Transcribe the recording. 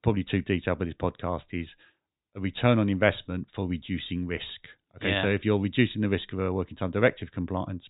probably too detailed for this podcast is a return on investment for reducing risk okay yeah. so if you're reducing the risk of a working time directive compliance